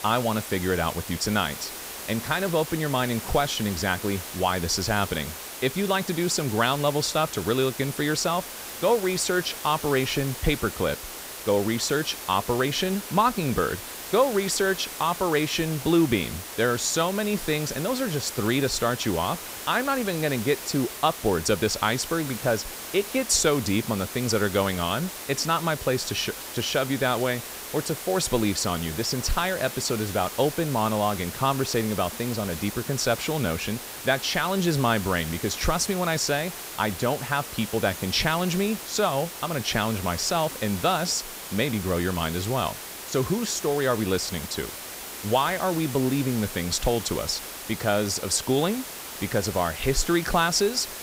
I want to figure it out with you tonight and kind of open your mind and question exactly why this is happening. If you'd like to do some ground level stuff to really look in for yourself, go research Operation Paperclip go research operation mockingbird go research operation bluebeam there are so many things and those are just 3 to start you off i'm not even going to get to upwards of this iceberg because it gets so deep on the things that are going on it's not my place to sho- to shove you that way or to force beliefs on you this entire episode is about open monologue and conversating about things on a deeper conceptual notion that challenges my brain because trust me when i say i don't have people that can challenge me so i'm going to challenge myself and thus Maybe grow your mind as well. So, whose story are we listening to? Why are we believing the things told to us? Because of schooling? Because of our history classes?